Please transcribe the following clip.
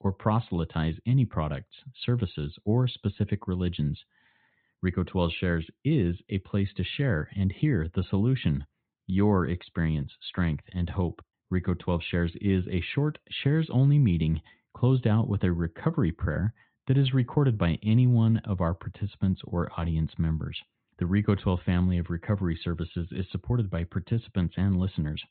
or proselytize any products, services, or specific religions. Rico 12 Shares is a place to share and hear the solution, your experience, strength, and hope. Rico 12 Shares is a short, shares-only meeting closed out with a recovery prayer that is recorded by any one of our participants or audience members. The Rico 12 family of recovery services is supported by participants and listeners.